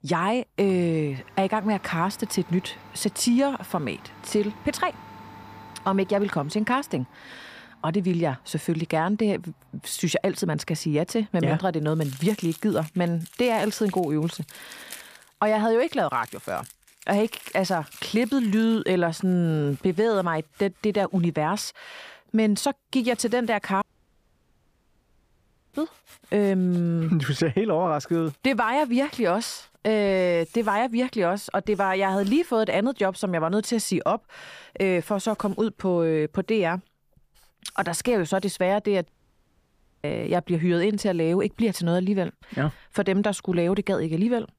jeg øh, er i gang med at kaste til et nyt satireformat til P3. Om ikke jeg vil komme til en casting? Og det vil jeg selvfølgelig gerne. Det synes jeg altid, man skal sige ja til. men ja. det er det noget, man virkelig ikke gider. Men det er altid en god øvelse. Og jeg havde jo ikke lavet radio før. Jeg havde ikke altså, klippet lyd eller sådan bevæget mig i det, det der univers. Men så gik jeg til den der casting jobbet. Øhm, du ser helt overrasket Det var jeg virkelig også. Øh, det var jeg virkelig også. Og det var jeg havde lige fået et andet job, som jeg var nødt til at sige op, øh, for så at komme ud på, øh, på DR. Og der sker jo så desværre det at det jeg bliver hyret ind til at lave, ikke bliver til noget alligevel. Ja. For dem der skulle lave det, gad ikke alligevel.